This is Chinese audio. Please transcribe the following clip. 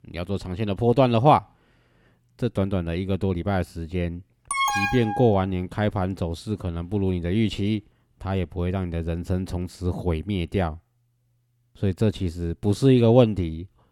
你要做长线的波段的话，这短短的一个多礼拜的时间，即便过完年开盘走势可能不如你的预期，它也不会让你的人生从此毁灭掉。所以这其实不是一个问题